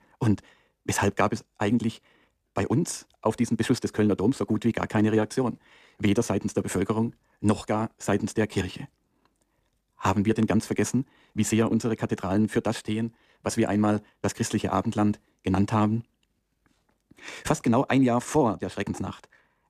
Und weshalb gab es eigentlich... Bei uns auf diesen Beschuss des Kölner Doms so gut wie gar keine Reaktion, weder seitens der Bevölkerung noch gar seitens der Kirche. Haben wir denn ganz vergessen, wie sehr unsere Kathedralen für das stehen, was wir einmal das christliche Abendland genannt haben? Fast genau ein Jahr vor der Schreckensnacht.